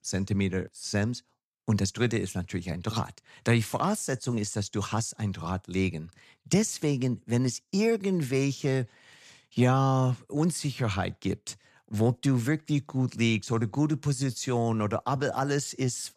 cm Sams. Und das dritte ist natürlich ein Draht. Da die Voraussetzung ist, dass du hast ein Draht legen. Deswegen, wenn es irgendwelche ja, Unsicherheit gibt, wo du wirklich gut legst oder gute Position oder aber alles ist